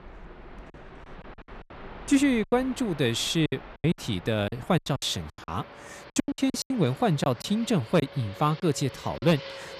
继续关注的是媒体的换照审查，中天新闻换照听证会引发各界讨论